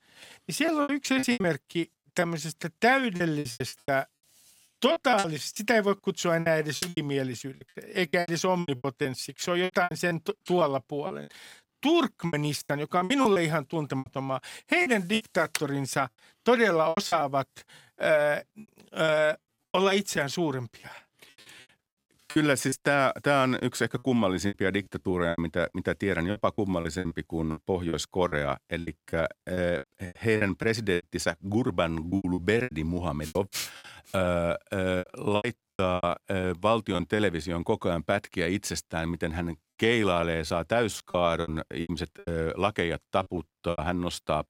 niin siellä on yksi esimerkki tämmöisestä täydellisestä, totaalisesta, sitä ei voi kutsua enää edes ylimielisyydeksi eikä edes omnipotenssiksi, se on jotain sen tu- tuolla puolen. Turkmenistan, joka on minulle ihan tuntematomaa, heidän diktaattorinsa todella osaavat öö, öö, olla itseään suurempia. Kyllä, siis tämä on yksi ehkä kummallisimpia diktatuureja, mitä, mitä tiedän, jopa kummallisempi kuin Pohjois-Korea. Eli heidän presidenttinsä Gurban Gulu Berdi Muhamedov laittaa valtion television koko ajan pätkiä itsestään, miten hänen. Keilaalee saa täyskaadon, ihmiset, lakeja taputtaa, hän nostaa